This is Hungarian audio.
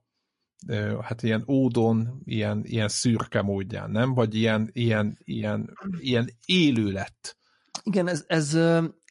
hát ilyen ódon, ilyen, ilyen szürke módján, nem? Vagy ilyen, ilyen, ilyen, ilyen élő lett. Igen, ez, ez...